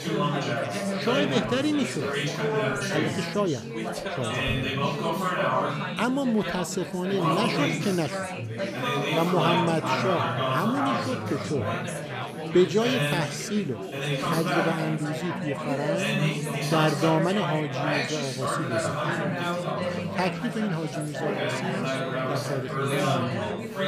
شاید بهتری می شود. البته شاید شای بهتری می شود. اما متاسفانه نشد که نشد و محمد شاه همونی شد که شد به جای تحصیل و تجربه اندوزی توی فرنگ در دامن حاجی میرزا آقاسی بزرگ شد تکریف این حاجی میرزا آقاسی هم در تاریخ ایران معلومه